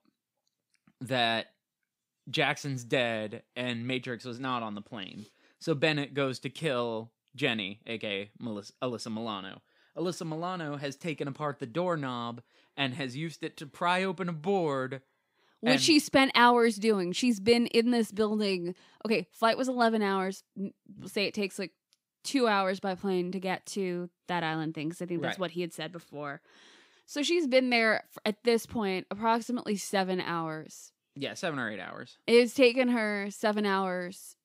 that. Jackson's dead, and Matrix was not on the plane. So Bennett goes to kill Jenny, aka Melissa, Alyssa Milano. Alyssa Milano has taken apart the doorknob and has used it to pry open a board. Which she spent hours doing. She's been in this building. Okay, flight was 11 hours. We'll say it takes like two hours by plane to get to that island thing. Because I think that's right. what he had said before. So she's been there at this point approximately seven hours. Yeah, seven or eight hours. It has taken her seven hours